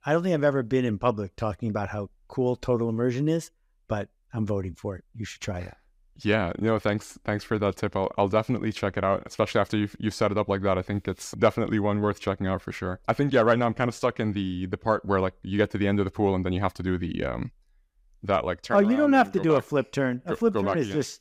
i don't think i've ever been in public talking about how cool total immersion is but i'm voting for it you should try it yeah no thanks thanks for that tip i'll, I'll definitely check it out especially after you've, you've set it up like that i think it's definitely one worth checking out for sure i think yeah right now i'm kind of stuck in the the part where like you get to the end of the pool and then you have to do the um that like turn oh you don't have to do back, a flip turn go, a flip turn back, is yeah. just